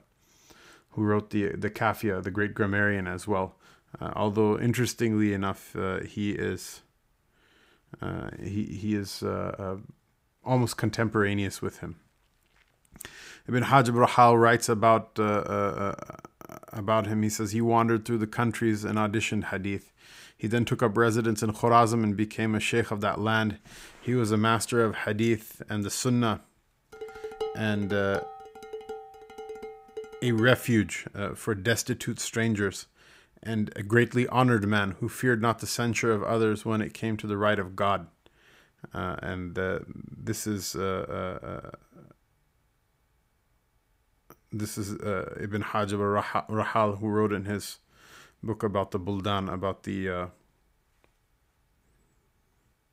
who wrote the the kafia the great grammarian as well uh, although interestingly enough uh, he is uh, he, he is uh, uh, almost contemporaneous with him. Ibn Hajib Rahal writes about uh, uh, uh, about him. He says he wandered through the countries and auditioned Hadith. He then took up residence in Khurazm and became a sheikh of that land. He was a master of Hadith and the Sunnah and uh, a refuge uh, for destitute strangers. And a greatly honored man who feared not the censure of others when it came to the right of God, uh, and uh, this is uh, uh, uh, this is uh, Ibn Hajjaj al-Rahal Rahal, who wrote in his book about the Buldan about the uh,